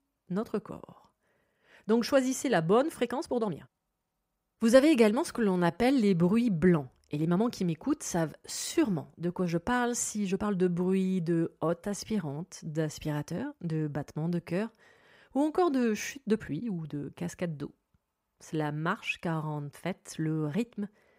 notre corps. Donc choisissez la bonne fréquence pour dormir. Vous avez également ce que l'on appelle les bruits blancs et les mamans qui m'écoutent savent sûrement de quoi je parle si je parle de bruit de hotte aspirante, d'aspirateur, de battement de cœur ou encore de chute de pluie ou de cascade d'eau. C'est la marche, car en fait le rythme